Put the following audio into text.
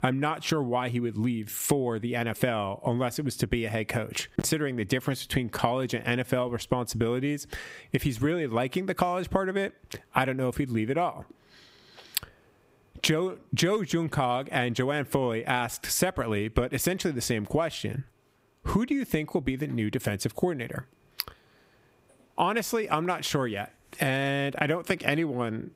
I'm not sure why he would leave for the NFL unless it was to be a head coach. Considering the difference between college and NFL responsibilities, if he's really liking the college part of it, I don't know if he'd leave at all. Joe, Joe Junkog and Joanne Foley asked separately, but essentially the same question, "Who do you think will be the new defensive coordinator?" Honestly, I'm not sure yet. And I don't think anyone